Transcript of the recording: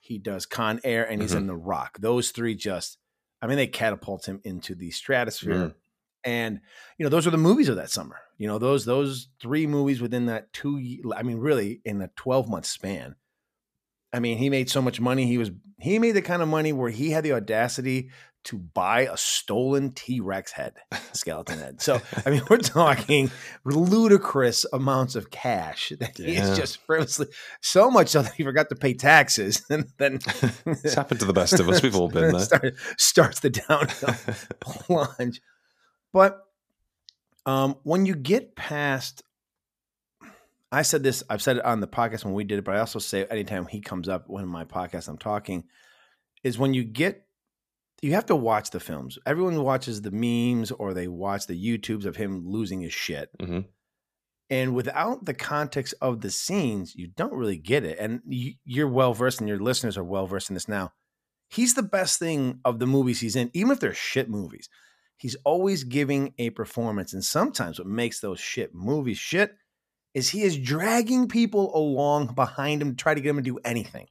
he does con air and he's mm-hmm. in the rock those three just i mean they catapult him into the stratosphere mm-hmm. and you know those are the movies of that summer you know those those three movies within that two i mean really in a 12 month span i mean he made so much money he was he made the kind of money where he had the audacity to buy a stolen t-rex head skeleton head so i mean we're talking ludicrous amounts of cash yeah. he's just frivolously, so much so that he forgot to pay taxes and then it's happened to the best of us we've all been there started, starts the down plunge but um when you get past i said this i've said it on the podcast when we did it but i also say anytime he comes up when my podcast i'm talking is when you get you have to watch the films everyone watches the memes or they watch the youtubes of him losing his shit mm-hmm. and without the context of the scenes you don't really get it and you're well-versed and your listeners are well-versed in this now he's the best thing of the movies he's in even if they're shit movies he's always giving a performance and sometimes what makes those shit movies shit is he is dragging people along behind him to try to get him to do anything,